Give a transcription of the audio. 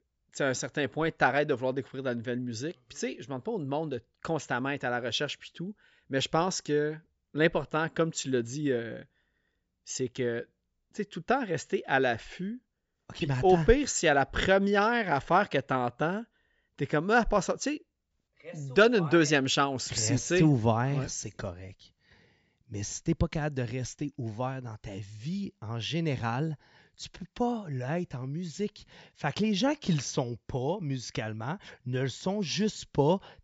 à un certain point, t'arrêtes de vouloir découvrir de la nouvelle musique. Puis tu sais, je ne demande pas au monde de constamment être à la recherche puis tout, mais je pense que l'important, comme tu l'as dit, euh, c'est que, tu sais, tout le temps rester à l'affût. Okay, mais au pire, si à la première affaire que t'entends, t'es comme, ah, pas ça, tu sais, donne ouvert. une deuxième chance. Rester ouvert, ouais. c'est correct. Mais si t'es pas capable de rester ouvert dans ta vie en général... Tu peux pas le être en musique. Fait que les gens qui le sont pas musicalement ne le sont juste pas